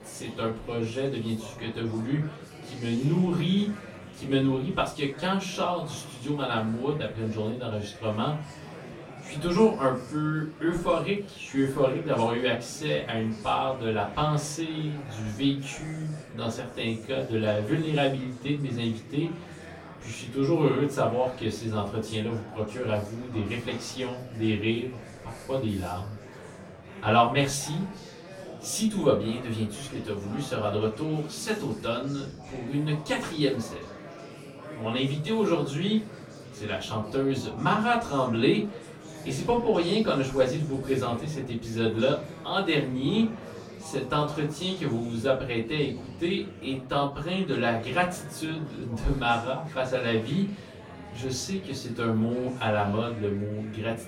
C'est un projet, deviens-tu ce que tu as voulu, qui me nourrit, qui me nourrit parce que quand je sors du studio Madame Wood après une journée d'enregistrement, je suis toujours un peu euphorique. Je suis euphorique d'avoir eu accès à une part de la pensée, du vécu, dans certains cas de la vulnérabilité de mes invités. Puis je suis toujours heureux de savoir que ces entretiens-là vous procurent à vous des réflexions, des rires, parfois des larmes. Alors merci. Si tout va bien, Deviens-tu ce que tu as voulu, sera de retour cet automne pour une quatrième saison. Mon invité aujourd'hui, c'est la chanteuse Mara Tremblay. Et c'est pas pour rien qu'on a choisi de vous présenter cet épisode-là en dernier. Cet entretien que vous vous apprêtez à écouter est empreint de la gratitude de Marat face à la vie. Je sais que c'est un mot à la mode, le mot